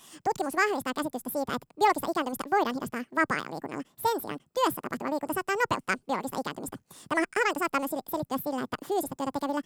Tutkimus vahvistaa käsitystä siitä, että biologista ikääntymistä voidaan hidastaa vapaa-ajan liikunnalla. Sen sijaan työssä tapahtuva liikunta saattaa nopeuttaa biologista ikääntymistä. Tämä havainto saattaa myös selittyä sillä, että fyysistä työtä tekevillä